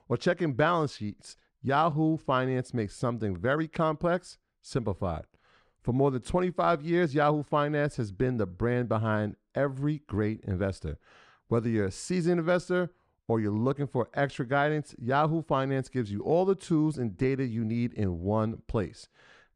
or checking balance sheets, Yahoo Finance makes something very complex, simplified. For more than 25 years, Yahoo Finance has been the brand behind every great investor. Whether you're a seasoned investor or you're looking for extra guidance, Yahoo Finance gives you all the tools and data you need in one place.